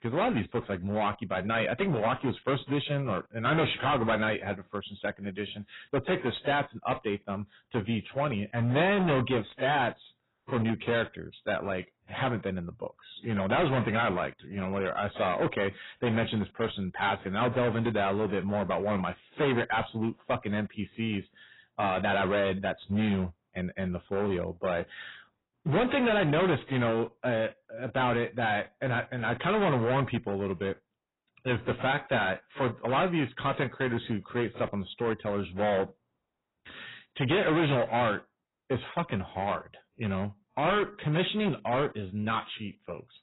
a lot of these books, like Milwaukee by Night, I think Milwaukee was first edition, or and I know Chicago by Night had the first and second edition. They'll take their stats and update them to V twenty, and then they'll give stats for new characters that like haven't been in the books. You know, that was one thing I liked. You know, where I saw okay, they mentioned this person passing, and I'll delve into that a little bit more about one of my favorite absolute fucking NPCs uh, that I read that's new and in the folio, but. One thing that I noticed, you know, uh, about it that and I and I kind of want to warn people a little bit is the fact that for a lot of these content creators who create stuff on the Storyteller's Vault to get original art is fucking hard, you know. Art commissioning art is not cheap, folks.